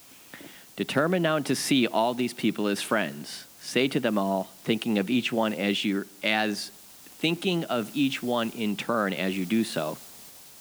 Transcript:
determine now to see all these people as friends. say to them all, thinking of each one as you, as thinking of each one in turn as you do so,